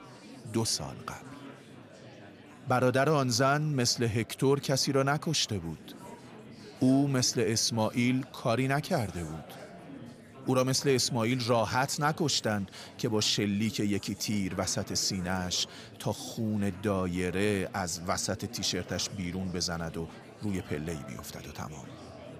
دو سال قبل. برادر آن زن مثل هکتور کسی را نکشته بود. او مثل اسماعیل کاری نکرده بود. او را مثل اسماعیل راحت نکشتند که با شلیک یکی تیر وسط سینش تا خون دایره از وسط تیشرتش بیرون بزند و روی پلهی بیفتد و تمام.